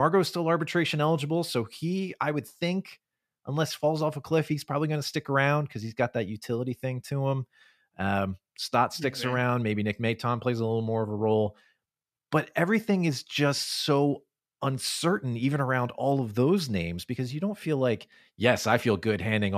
is still arbitration eligible so he i would think unless falls off a cliff he's probably going to stick around because he's got that utility thing to him um, stott sticks yeah. around maybe nick maton plays a little more of a role but everything is just so uncertain even around all of those names because you don't feel like yes i feel good handing